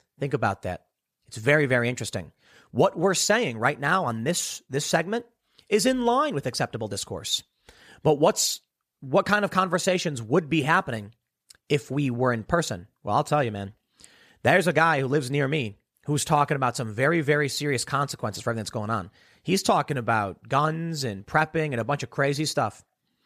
Think about that. It's very, very interesting. What we're saying right now on this, this segment is in line with acceptable discourse, but what's, what kind of conversations would be happening? If we were in person. Well, I'll tell you, man, there's a guy who lives near me who's talking about some very, very serious consequences for everything that's going on. He's talking about guns and prepping and a bunch of crazy stuff.